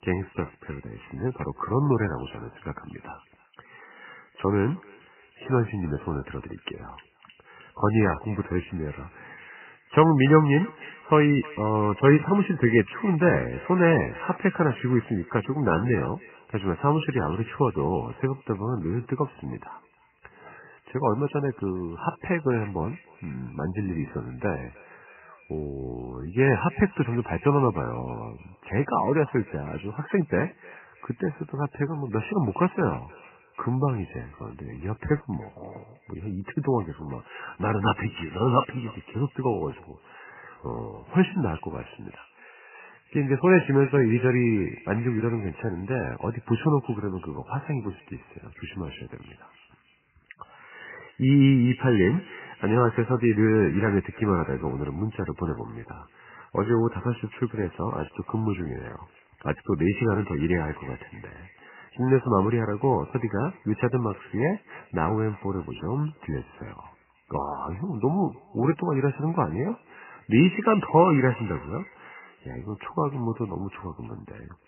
갱스터스 a d 다이스는 바로 그런 노래라고 저는 생각합니다. 저는 신원식님의 손을 들어드릴게요. 건희야, 공부 더 열심히 해라. 정민영님, 저희, 어, 저희 사무실이 되게 추운데, 손에 핫팩 하나 쥐고 있으니까 조금 낫네요. 하지만 사무실이 아무리 추워도 새벽도 늘 뜨겁습니다. 제가 얼마 전에 그 핫팩을 한번, 음, 만질 일이 있었는데, 오, 이게 핫팩도 점점 발전하나봐요. 제가 어렸을 때, 아주 학생 때, 그때 쓰던 핫팩은 뭐몇 시간 못 갔어요. 금방 이제 그러는데이 앞에 금그 뭐~ 이틀 동안 계속 막 나는 앞에 이요 나는 앞에 이겨기 계속 뜨거워가지고 어~ 훨씬 나을 것 같습니다. 이게 이제 손에 쥐면서 이리저리 만지고 이러는 건 괜찮은데 어디 붙여놓고 그러면 그거 화상 입을 수도 있어요. 조심하셔야 됩니다. 2228님 안녕하세요. 서디 늘 일하며 듣기만 하다가 오늘은 문자를 보내봅니다. 어제 오후 (5시에) 출근해서 아직도 근무 중이네요. 아직도 (4시간은) 더 일해야 할것 같은데 힘내서 마무리하라고 서디가 류차드 막스의 나우 앤포레보좀 들려주세요. 와, 이거 너무 오랫동안 일하시는 거 아니에요? 4시간 더 일하신다고요? 야 이거 초과 근무도 너무 초과 근무인데